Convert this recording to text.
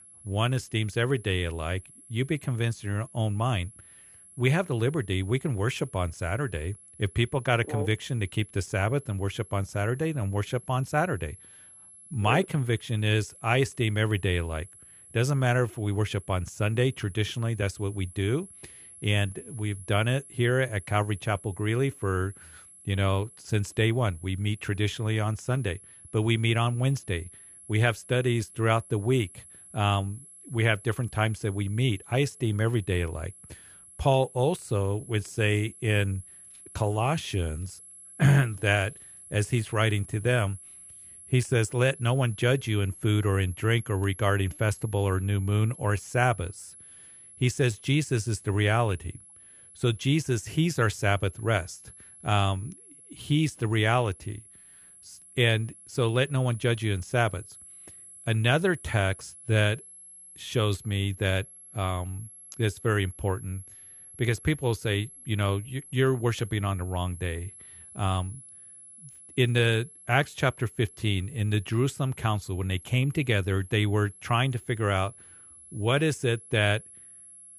one esteems every day alike you be convinced in your own mind. we have the liberty we can worship on saturday if people got a right. conviction to keep the sabbath and worship on saturday then worship on saturday my right. conviction is i esteem every day alike. Doesn't matter if we worship on Sunday traditionally, that's what we do. And we've done it here at Calvary Chapel Greeley for, you know, since day one. We meet traditionally on Sunday, but we meet on Wednesday. We have studies throughout the week. Um, we have different times that we meet. I esteem every day alike. Paul also would say in Colossians that as he's writing to them, he says, let no one judge you in food or in drink or regarding festival or new moon or Sabbaths. He says, Jesus is the reality. So, Jesus, he's our Sabbath rest. Um, he's the reality. And so, let no one judge you in Sabbaths. Another text that shows me that um, it's very important because people say, you know, you're worshiping on the wrong day. Um, in the acts chapter 15 in the jerusalem council when they came together they were trying to figure out what is it that